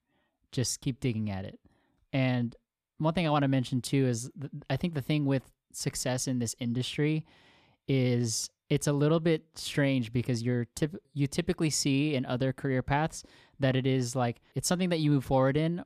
just keep digging at it and one thing i want to mention too is th- i think the thing with success in this industry is it's a little bit strange because you're tip- you typically see in other career paths that it is like it's something that you move forward in